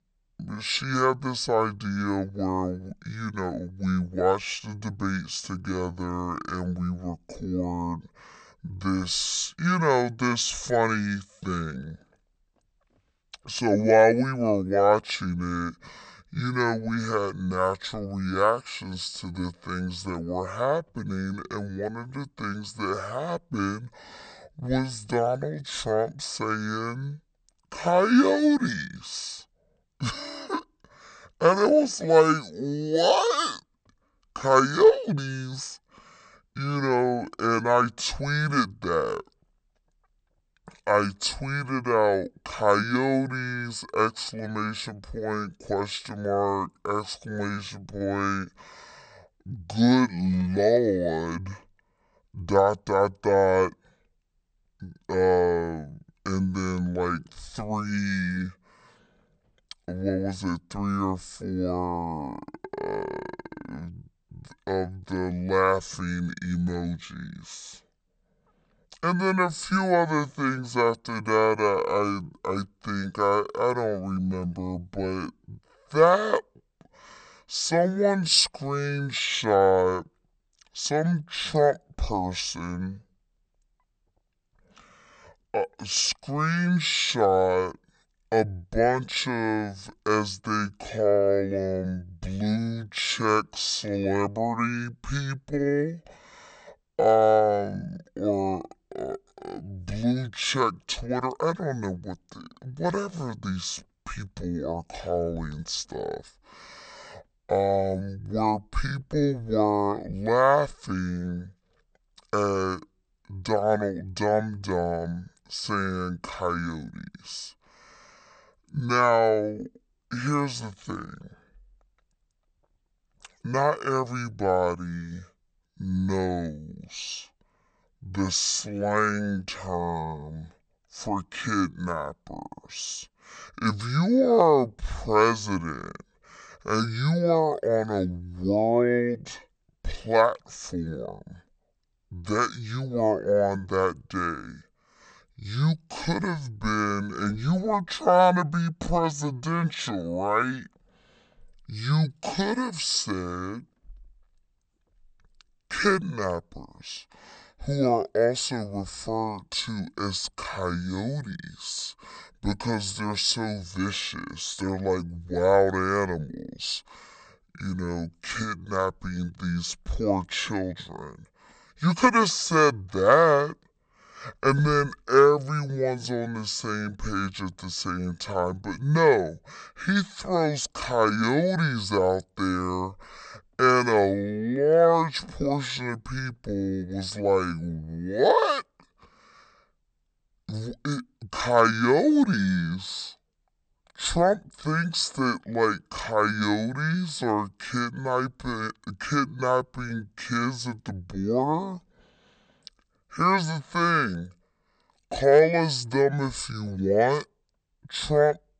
she had this idea where, you know, we watch the debates together and we record this, you know, this funny thing so while we were watching it you know we had natural reactions to the things that were happening and one of the things that happened was donald trump saying coyotes and it was like what coyotes you know and i tweeted that i tweeted out coyotes exclamation point question mark exclamation point good lord dot dot dot uh, and then like three what was it, three or four uh, of the laughing emojis? And then a few other things after that, I, I think, I, I don't remember, but that someone screenshot, some Trump person uh, screenshot a bunch of, as they call them, blue check celebrity people um, or uh, blue check Twitter, I don't know what, they, whatever these people are calling stuff, um, where people were laughing. At Donald Dum Dum saying coyotes. Now, here's the thing not everybody knows the slang term for kidnappers. If you are a president and you are on a world platform that you were on that day, you could have been, and you were trying to be presidential, right? You could have said, kidnappers who are also referred to as coyotes because they're so vicious they're like wild animals you know kidnapping these poor children you could have said that and then everyone's on the same page at the same time but no he throws coyotes out there and a large portion of people was like what coyotes trump thinks that like coyotes are kidnapping kidnapping kids at the border here's the thing call us dumb if you want Trump